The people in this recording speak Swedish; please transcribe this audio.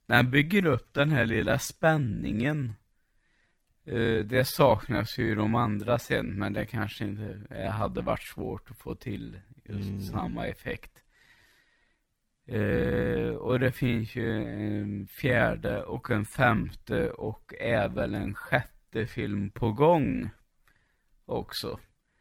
När de bygger upp den här lilla spänningen. Det saknas ju de andra sen, men det kanske inte hade varit svårt att få till just mm. samma effekt. Uh, och det finns ju en fjärde och en femte och även en sjätte film på gång också.